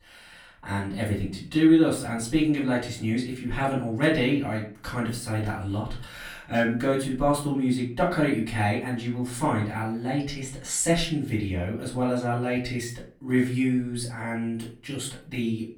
and everything to do with us and speaking of latest news if you haven't already i kind of say that a lot um go to barstoolmusic.co.uk and you will find our latest session video as well as our latest reviews and just the